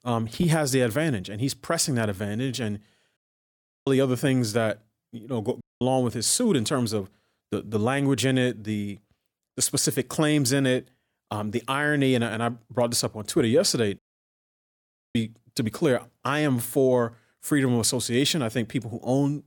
um, he has the advantage, and he's pressing that advantage, and. the other things that, you know, go, along with his suit in terms of the, the language in it, the, the specific claims in it, um, the irony. And, and I brought this up on Twitter yesterday. be, to be clear, I am for freedom of association. I think people who own